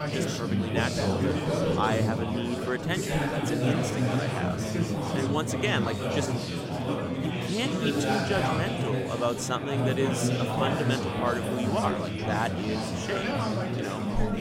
just perfectly natural that I have a need for attention, that that's an instinct that I have. And once again, like you just, you you can't be too judgmental about something that is a fundamental part of who you are like that is shame you know